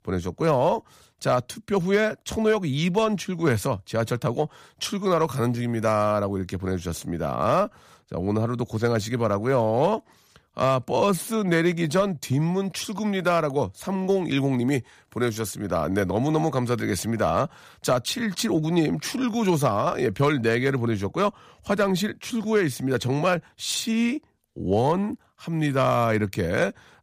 보내주셨고요. 자, 투표 후에 청노역 2번 출구에서 지하철 타고 출근하러 가는 중입니다라고 이렇게 보내주셨습니다. 자, 오늘 하루도 고생하시기 바라고요. 아, 버스 내리기 전 뒷문 출구입니다라고 3010님이 보내주셨습니다. 네, 너무너무 감사드리겠습니다. 자, 7759님 출구조사 예, 별 4개를 보내주셨고요. 화장실 출구에 있습니다. 정말 시원! 합니다 이렇게